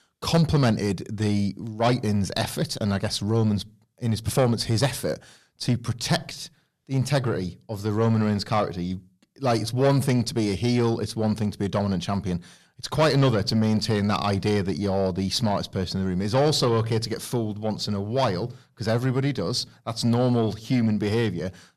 complemented the writing's effort and I guess Roman's in his performance, his effort to protect the integrity of the Roman Reigns character. You like it's one thing to be a heel, it's one thing to be a dominant champion. It's quite another to maintain that idea that you're the smartest person in the room. It's also okay to get fooled once in a while, because everybody does. That's normal human behaviour.